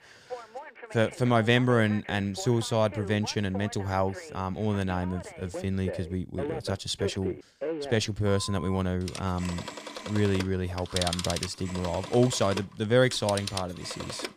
for for Movember and and suicide prevention and mental health. Um, all in the name of, of Finley, because we we are such a special special person that we want to um, really really help out and break the stigma of. Also, the, the very exciting part of this is